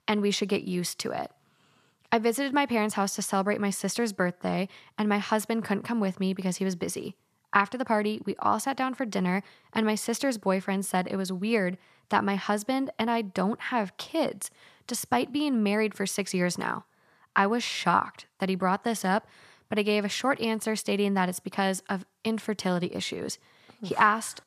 and we should get used to it. I visited my parents' house to celebrate my sister's birthday, and my husband couldn't come with me because he was busy. After the party, we all sat down for dinner, and my sister's boyfriend said it was weird that my husband and I don't have kids, despite being married for six years now. I was shocked that he brought this up, but I gave a short answer stating that it's because of infertility issues. He asked,